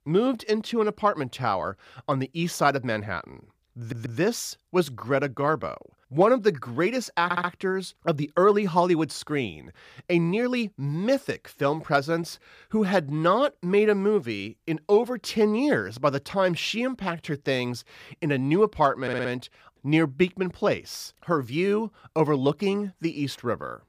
moved into an apartment tower on the east side of Manhattan. This was Greta Garbo, one of the greatest actors of the early Hollywood screen, a nearly mythic film presence who had not made a movie in over 10 years by the time she unpacked her things in a new apartment near Beekman Place, her view overlooking the East River.